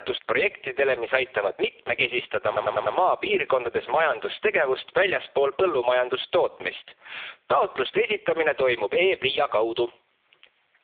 projektidele , mis aitavad mitmekesistada maapiirkondades majandustegevust , väljaspool põllumajandust tootmist . taotluste esitamine toimub e-PRIA kaudu